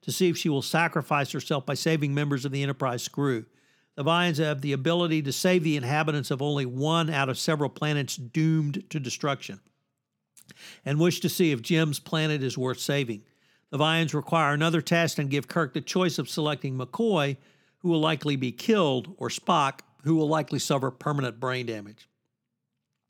to see if she will sacrifice herself by saving members of the Enterprise crew. The Vians have the ability to save the inhabitants of only one out of several planets doomed to destruction, and wish to see if Jim's planet is worth saving. The Vians require another test and give Kirk the choice of selecting McCoy, who will likely be killed, or Spock, who will likely suffer permanent brain damage